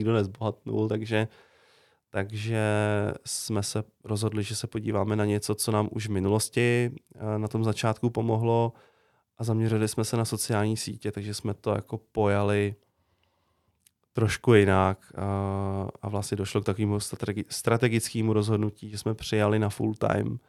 nezbohatnul, takže takže jsme se rozhodli, že se podíváme na něco, co nám už v minulosti na tom začátku pomohlo a zaměřili jsme se na sociální sítě, takže jsme to jako pojali trošku jinak a vlastně došlo k takovému strategickému rozhodnutí, že jsme přijali na full time